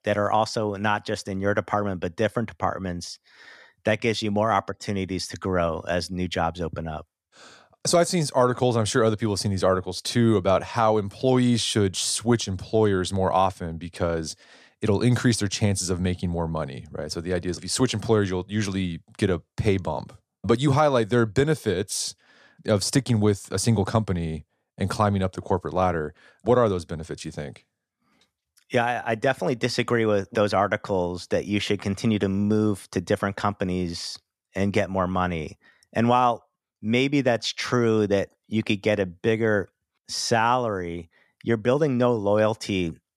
that are also not just in your department, but different departments that gives you more opportunities to grow as new jobs open up. So, I've seen articles, I'm sure other people have seen these articles too, about how employees should switch employers more often because it'll increase their chances of making more money, right? So, the idea is if you switch employers, you'll usually get a pay bump. But you highlight there are benefits of sticking with a single company and climbing up the corporate ladder. What are those benefits you think? Yeah, I, I definitely disagree with those articles that you should continue to move to different companies and get more money. And while maybe that's true that you could get a bigger salary, you're building no loyalty